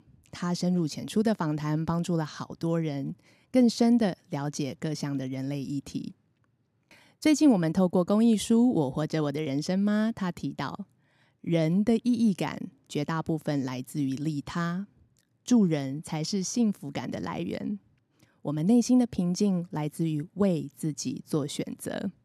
，他深入浅出的访谈帮助了好多人更深的了解各项的人类议题。最近，我们透过公益书《我活者我的人生妈》吗？他提到，人的意义感绝大部分来自于利他，助人才是幸福感的来源。我们内心的平静来自于为自己做选择。